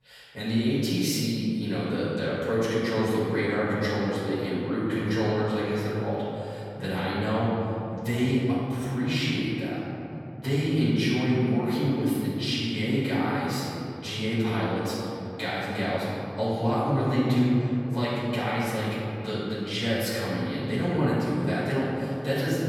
and the ATC you know the the approach controls the radar controllers the en route controllers i guess they're called that i know they appreciate that they enjoy working with the GA guys GA pilots guys and gals a lot more than they do like guys like the the jets coming in they don't want to do that they don't that does